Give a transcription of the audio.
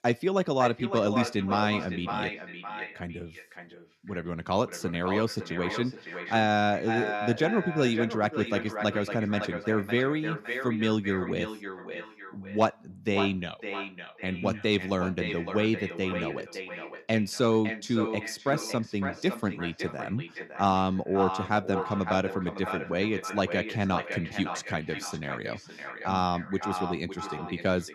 I feel like a lot of people at least in my immediate kind of whatever you want to call it scenario situation uh the, the general people that you interact with like like I was kind of mentioning, they're very familiar with what they know and what mm-hmm. they've learned and the way that they know it. And so to express something differently to them um, or to have them come about it from a different way, it's like a cannot compute kind of scenario, um, which was really interesting. Because